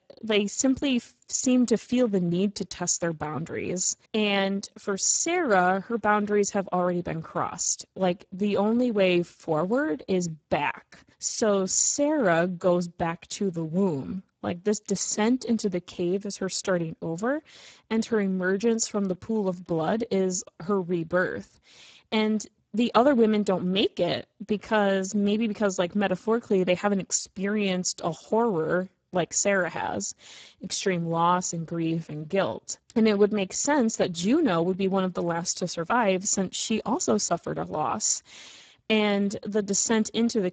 they simply f- seem to feel the need to test their boundaries. And for Sarah, her boundaries have already been crossed. Like, the only way forward is back. So, Sarah goes back to the womb. Like, this descent into the cave is her starting over, and her emergence from the pool of blood is her rebirth. And the other women don't make it because, maybe because, like metaphorically, they haven't experienced a horror like Sarah has extreme loss and grief and guilt. And it would make sense that Juno would be one of the last to survive since she also suffered a loss and the descent into the